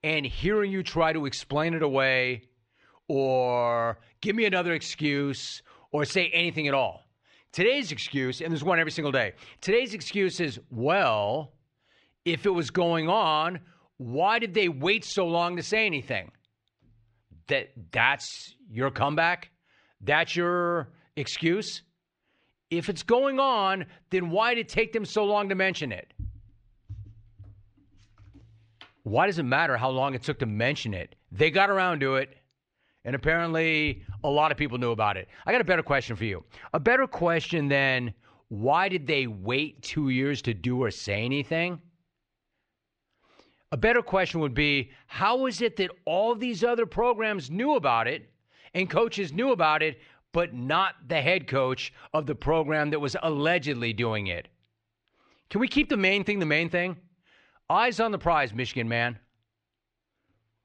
and hearing you try to explain it away or give me another excuse or say anything at all. Today's excuse, and there's one every single day, today's excuse is, well, if it was going on, why did they wait so long to say anything? That that's your comeback. That's your excuse. If it's going on, then why did it take them so long to mention it? Why does it matter how long it took to mention it? They got around to it, and apparently, a lot of people knew about it. I got a better question for you. A better question than, why did they wait two years to do or say anything? A better question would be, how is it that all these other programs knew about it and coaches knew about it, but not the head coach of the program that was allegedly doing it? Can we keep the main thing the main thing? Eyes on the prize, Michigan man.